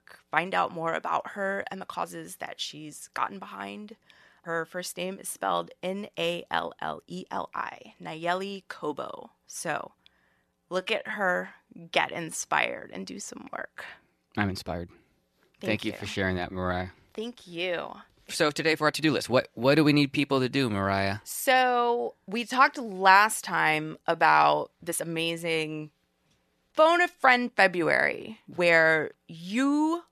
find out more about her and the causes that she's gotten behind. Her first name is spelled N-A-L-L-E-L-I. Nayeli Kobo. So look at her, get inspired, and do some work. I'm inspired. Thank, Thank you. you for sharing that, Mariah. Thank you. So today for our to-do list, what what do we need people to do, Mariah? So we talked last time about this amazing phone a friend February, where you,